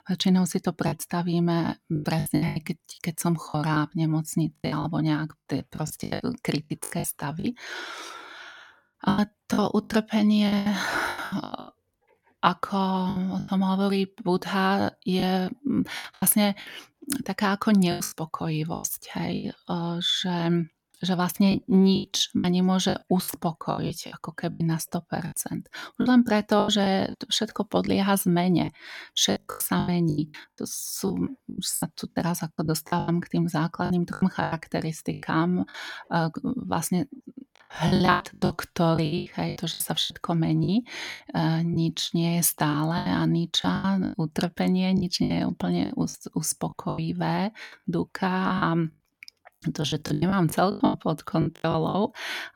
Väčšinou si to predstavíme presne hej. Keď, keď som chorá v nemocnici alebo nejaké kritické stavy. Ale to utrpenie ako o tom hovorí Budha, je vlastne taká ako neuspokojivosť, hej, že, že vlastne nič ma nemôže uspokojiť ako keby na 100%. Už len preto, že všetko podlieha zmene, všetko sa mení. To sú, už sa tu teraz ako dostávam k tým základným trom charakteristikám, vlastne hľad, do ktorých aj to, že sa všetko mení nič nie je stále a niča utrpenie nič nie je úplne uspokojivé duka a to, že to nemám celkom pod kontrolou,